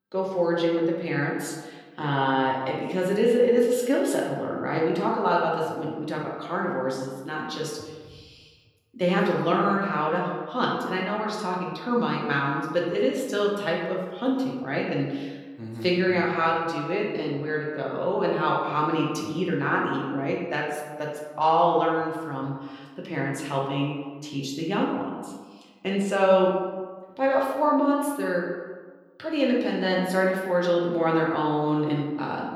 go foraging with the parents uh, because it is, it is a skill set to learn right we talk a lot about this when we talk about carnivores is it's not just they have to learn how to hunt and i know we're just talking termite mounds but it is still a type of hunting right and Mm-hmm. Figuring out how to do it and where to go and how how many to eat or not eat, right? That's that's all learned from the parents helping teach the young ones. And so, by about four months, they're pretty independent and starting to forage a little bit more on their own. And uh,